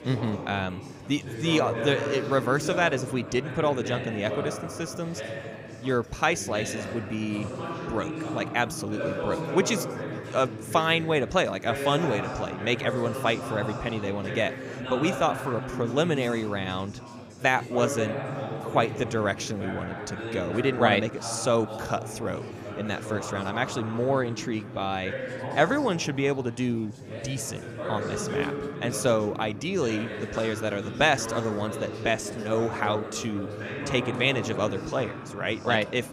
mm-hmm. um the the uh, the reverse of that is if we didn't put all the junk in the equidistant systems your pie slices would be broke like absolutely broke which is a fine way to play like a fun way to play make everyone fight for every penny they want to get but we thought for a preliminary round that wasn't quite the direction we wanted to go we didn't want right. to make it so cutthroat in that first round i'm actually more intrigued by Everyone should be able to do decent on this map. And so, ideally, the players that are the best are the ones that best know how to take advantage of other players, right? Like right. If,